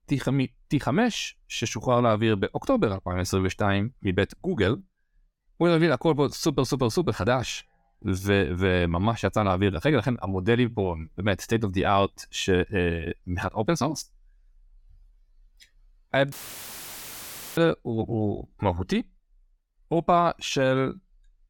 T5 ששוחרר להעביר באוקטובר 2022 מבית גוגל הוא מביא לכל סופר סופר סופר חדש ו- וממש יצא להעביר לחגל החגל, לכן המודלים פה באמת state of the art של אופן סונס. ההבדל האלה הוא, הוא מהותי, אופה של-,